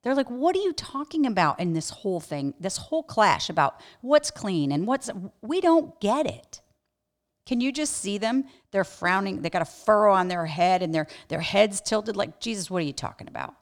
they're like what are you talking about in this whole thing this whole clash about what's clean and what's we don't get it can you just see them they're frowning they got a furrow on their head and their their heads tilted like jesus what are you talking about